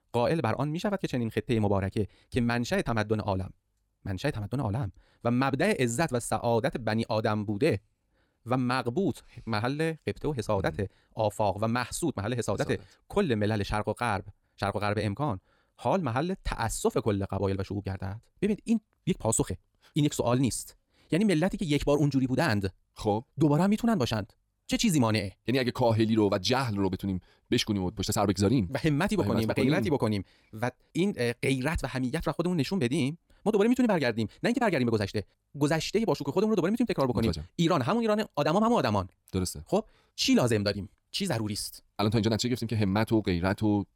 قائل بر آن می شود که چنین خطه مبارکه که منشه تمدن آلم منشه تمدن آلم و مبدع عزت و سعادت بنی آدم بوده و مقبوط محل قبطه و حسادت آفاق و محسود محل حسادت, حسادت. کل ملل شرق و غرب شرق و غرب امکان حال محل تأسف کل قبایل و شعوب گردد ببینید این یک پاسخه این یک سوال نیست یعنی ملتی که یک بار اونجوری بودند خب دوباره هم میتونن باشند چه چیزی مانعه یعنی اگه کاهلی رو و جهل رو بتونیم بشکنیم و پشت سر بگذاریم و همتی بکنیم و غیرتی بکنیم. بکنیم و این غیرت و همیت رو خودمون نشون بدیم ما دوباره میتونیم برگردیم نه اینکه برگردیم به گذشته گذشته ی باشوک خودمون رو دوباره میتونیم تکرار بکنیم متوجم. ایران همون ایران آدمام همون آدمان درسته خب چی لازم داریم چی ضروری است الان تا اینجا نتیجه گفتیم که همت و غیرت و